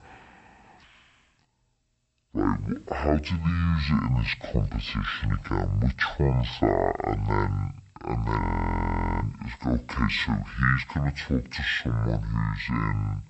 Right, how do they use it in this competition again? Which one's that? And then, and then okay. So he's going to talk to someone who's in